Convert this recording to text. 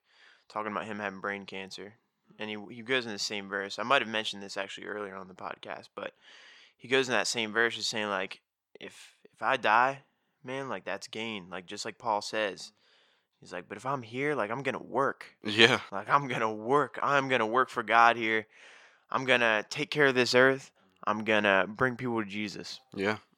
talking about him having brain cancer and he, he goes in the same verse i might have mentioned this actually earlier on the podcast but he goes in that same verse just saying like if if i die Man, like that's gain, like just like Paul says. He's like, But if I'm here, like I'm gonna work, yeah, like I'm gonna work, I'm gonna work for God here, I'm gonna take care of this earth, I'm gonna bring people to Jesus, yeah,